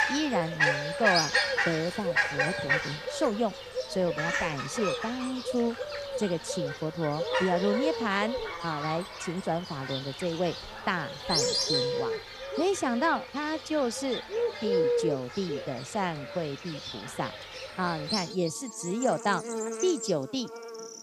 依然能够啊得到佛陀的受用。所以我们要感谢当初这个请佛陀不要入涅盘啊，来请转法轮的这位大梵天王。没想到他就是第九地的善惠地菩萨啊！你看，也是只有到第九地